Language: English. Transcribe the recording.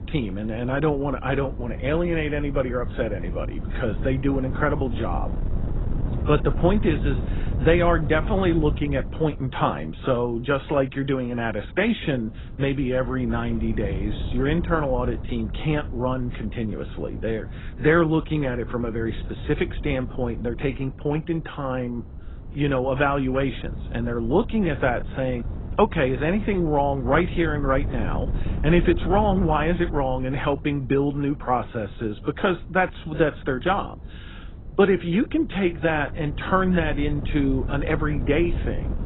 team. And, and I don't want to alienate anybody or upset anybody because they do an incredible job but the point is is they are definitely looking at point in time so just like you're doing an attestation maybe every 90 days your internal audit team can't run continuously they're they're looking at it from a very specific standpoint and they're taking point in time you know evaluations and they're looking at that saying okay is anything wrong right here and right now and if it's wrong why is it wrong and helping build new processes because that's that's their job but if you can take that and turn that into an everyday thing